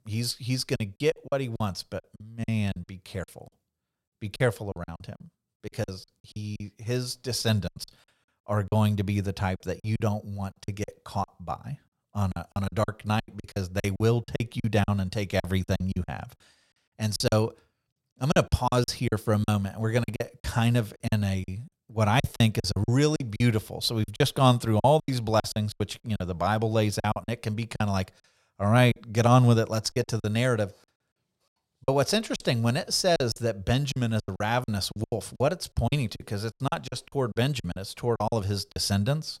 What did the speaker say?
he's gonna get what he wants but man be careful be careful around him because he his descendants are going to be the type that you don't want to get caught by on a, on a dark night, because they will take you down and take everything you have. And so I'm going to pause here for a moment. We're going to get kind of in a, what I think is a really beautiful. So we've just gone through all these blessings, which, you know, the Bible lays out, and it can be kind of like, all right, get on with it. Let's get to the narrative. But what's interesting when it says that Benjamin is a ravenous wolf, what it's pointing to, because it's not just toward Benjamin, it's toward all of his descendants.